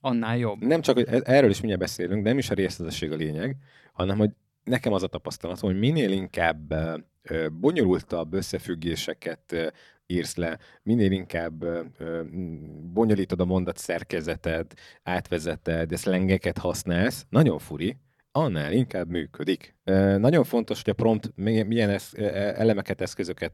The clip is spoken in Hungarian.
annál jobb. Nem csak, hogy erről is minél beszélünk, de nem is a részletesség a lényeg, hanem, hogy nekem az a tapasztalat, hogy minél inkább bonyolultabb összefüggéseket írsz le, minél inkább bonyolítod a mondat szerkezeted, átvezeted, ezt lengeket használsz, nagyon furi, annál inkább működik. Nagyon fontos, hogy a prompt milyen elemeket,